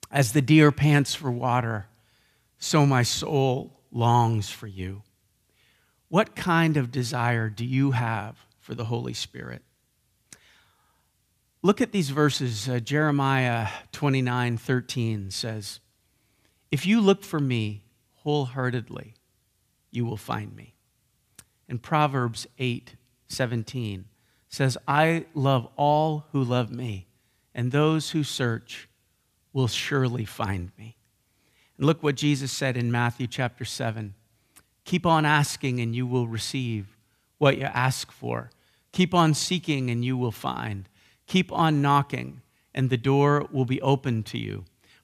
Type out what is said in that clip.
As the deer pants for water, so my soul longs for you. What kind of desire do you have for the Holy Spirit? Look at these verses. Uh, Jeremiah 29, 13 says, If you look for me wholeheartedly, you will find me. And Proverbs 8:17 says, I love all who love me, and those who search will surely find me. And look what Jesus said in Matthew chapter 7: Keep on asking and you will receive what you ask for. Keep on seeking and you will find. Keep on knocking, and the door will be opened to you.